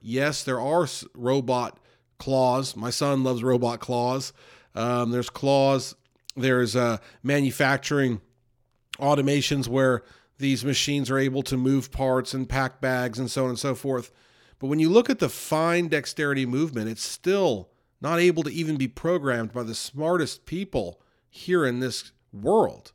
Yes, there are robot claws. My son loves robot claws. Um, there's claws, there's uh, manufacturing automations where these machines are able to move parts and pack bags and so on and so forth. But when you look at the fine dexterity movement, it's still not able to even be programmed by the smartest people. Here in this world,